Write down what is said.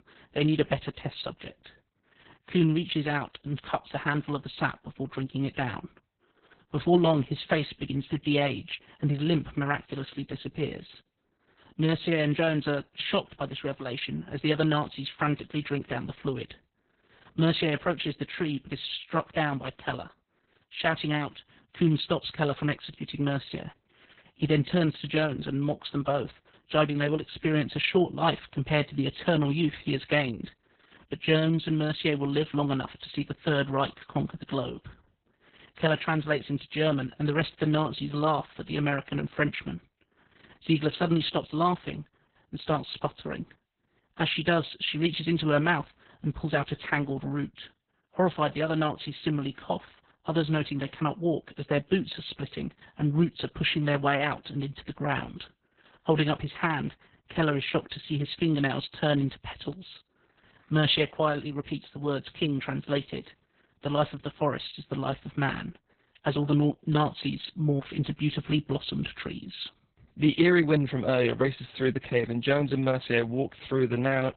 They need a better test subject. Kuhn reaches out and cups a handful of the sap before drinking it down. Before long, his face begins to de-age and his limp miraculously disappears. Mercier and Jones are shocked by this revelation as the other Nazis frantically drink down the fluid. Mercier approaches the tree but is struck down by Keller. Shouting out, Kuhn stops Keller from executing Mercier. He then turns to Jones and mocks them both, jibing they will experience a short life compared to the eternal youth he has gained. But Jones and Mercier will live long enough to see the Third Reich conquer the globe. Keller translates into German and the rest of the Nazis laugh at the American and Frenchman. Ziegler suddenly stops laughing and starts sputtering. As she does, she reaches into her mouth and pulls out a tangled root. Horrified, the other Nazis similarly cough, others noting they cannot walk as their boots are splitting and roots are pushing their way out and into the ground. Holding up his hand, Keller is shocked to see his fingernails turn into petals. Mercier quietly repeats the words King translated The life of the forest is the life of man, as all the Nazis morph into beautifully blossomed trees. The eerie wind from earlier races through the cave, and Jones and Mercier walk through the now